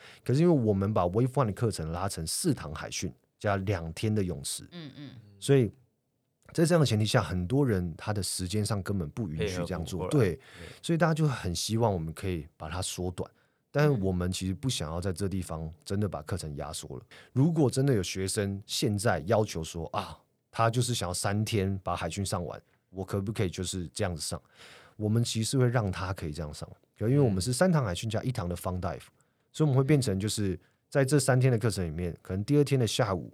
。可是因为我们把 w a 的课程拉成四堂海训加两天的泳池，嗯嗯，所以在这样的前提下，很多人他的时间上根本不允许这样做，对,对,对，所以大家就很希望我们可以把它缩短。但是我们其实不想要在这地方真的把课程压缩了。嗯、如果真的有学生现在要求说啊。他就是想要三天把海训上完，我可不可以就是这样子上？我们其实会让他可以这样上，因为我们是三堂海训加一堂的方大夫，所以我们会变成就是在这三天的课程里面，可能第二天的下午